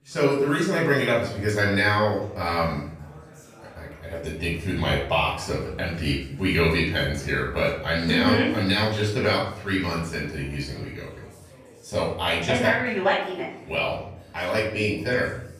So the reason I bring it up is because I'm now um I'd have to dig through my box of empty Wegovy pens here, but I'm now mm-hmm. I'm now just about three months into using Wegovy, so I just and how are you liking it? Well, I like being thinner.